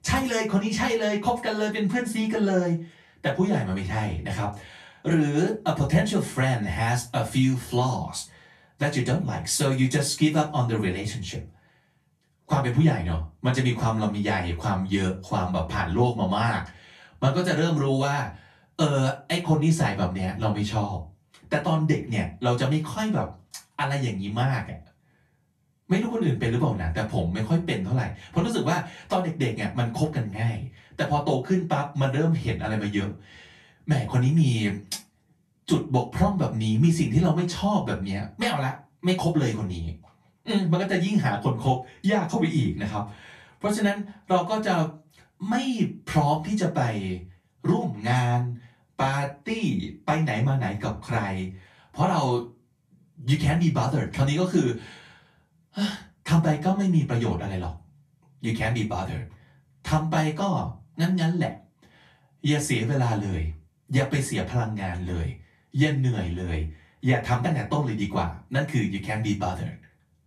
ใช่เลยคนนี้ใช่เลยคบกันเลยเป็นเพื่อนซีกันเลยแต่ผู้ใหญ่มันไม่ใช่นะครับหรือ a potential friend has a few flaws that you don't like so you just give up on the relationship ความเป็นผู้ใหญ่เนาะมันจะมีความลำใหญ่ความเยอะความแบบผ่านโลกมามากมันก็จะเริ่มรู้ว่าเออไอคนบบนี้ใส่แบบเนี้ยเราไม่ชอบแต่ตอนเด็กเนี่ยเราจะไม่ค่อยแบบอะไรอย่างนี้มากไม่รู้คนอื่นเป็นหรือเปล่านะแต่ผมไม่ค่อยเป็นเท่าไหร่เพราะรู้สึกว่าตอนเด็กๆยมันคบกันง่ายแต่พอโตขึ้นปั๊บมันเริ่มเห็นอะไรมาเยอะแหมคนนี้มีจุดบกพร่องแบบนี้มีสิ่งที่เราไม่ชอบแบบนี้ยไม่เอาละไม่คบเลยคนนี้อืมันก็จะยิ่งหาคนคบยากเข้าไปอีกนะครับเพราะฉะนั้นเราก็จะไม่พร้อมที่จะไปร่วมงานปาร์ตี้ไปไหนมาไหนกับใครเพราะเรา you can't be bothered คำนี้ก็คือทำไปก็ไม่มีประโยชน์อะไรหรอก You can't be bothered ทําไปก็งั้นๆแหละอย่าเสียเวลาเลยอย่าไปเสียพลังงานเลยอย่าเหนื่อยเลยอย่าทําตั้งแต่ต้นเลยดีกว่านั่นคือ you can't be bothered